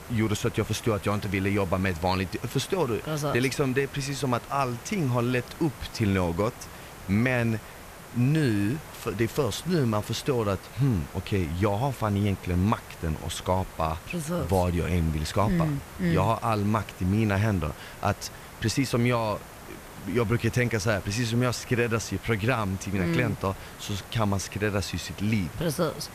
gjorde så att jag förstod att jag inte ville jobba med ett vanligt... Förstår du? Det är, liksom, det är precis som att allting har lett upp till något. Men nu, det är först nu man förstår att, hmm, okay, jag har fan egentligen makten att skapa precis. vad jag än vill skapa. Mm. Mm. Jag har all makt i mina händer. Att precis som jag jag brukar tänka så här precis som jag skräddarsyr program till mina mm. klienter, så kan man skräddarsy sitt liv. Precis.